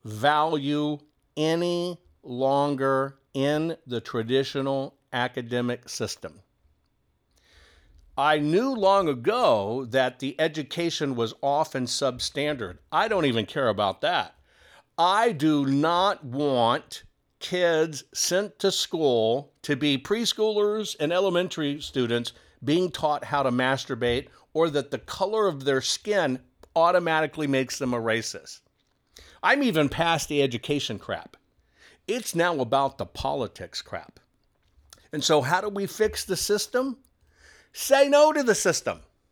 value. Any longer in the traditional academic system. I knew long ago that the education was often substandard. I don't even care about that. I do not want kids sent to school to be preschoolers and elementary students being taught how to masturbate or that the color of their skin automatically makes them a racist. I'm even past the education crap. It's now about the politics crap. And so, how do we fix the system? Say no to the system.